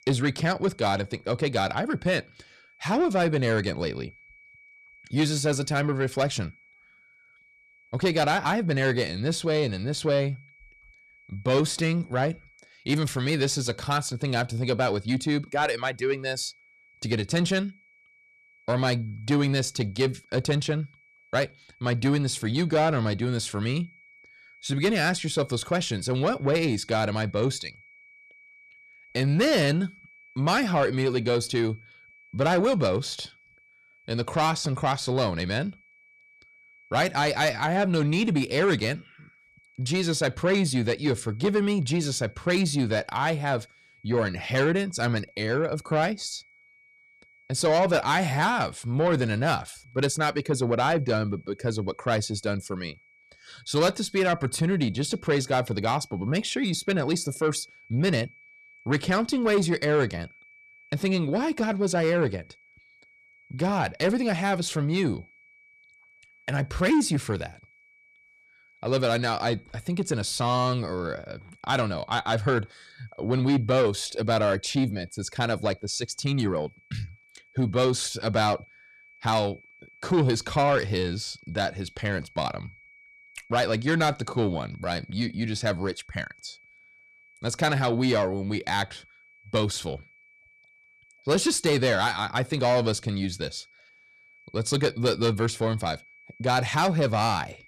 is recount with God and think, okay, God, I repent. How have I been arrogant lately? Use this as a time of reflection. Okay, God, I've I been arrogant in this way and in this way, boasting, right? Even for me, this is a constant thing I have to think about with YouTube. God, am I doing this to get attention? Or am I doing this to give attention? right? Am I doing this for you, God, or am I doing this for me? So beginning to ask yourself those questions, in what ways, God, am I boasting? And then my heart immediately goes to, but I will boast in the cross and cross alone, amen? Right? I, I, I have no need to be arrogant. Jesus, I praise you that you have forgiven me. Jesus, I praise you that I have your inheritance. I'm an heir of Christ and so all that i have more than enough but it's not because of what i've done but because of what christ has done for me so let this be an opportunity just to praise god for the gospel but make sure you spend at least the first minute recounting ways you're arrogant and thinking why god was i arrogant god everything i have is from you and i praise you for that i love it i know i, I think it's in a song or a, i don't know I, i've heard when we boast about our achievements it's kind of like the 16 year old who boasts about how cool his car is that his parents bought him right like you're not the cool one right you you just have rich parents that's kind of how we are when we act boastful. So let's just stay there I, I think all of us can use this. Let's look at the, the verse 4 and five God how have I